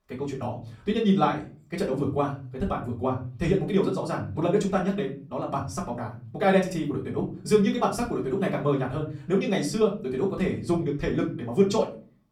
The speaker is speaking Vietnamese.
cái câu chuyện đó. Tuy nhiên nhìn lại cái trận đấu vừa qua, cái thất bại vừa qua, thể hiện một cái điều rất rõ ràng. Một lần nữa chúng ta nhắc đến đó là bản sắc bóng đá một cái identity của đội tuyển úc dường như cái bản sắc của đội tuyển úc ngày càng mờ nhạt hơn nếu như ngày xưa đội tuyển úc có thể dùng được thể lực để mà vượt trội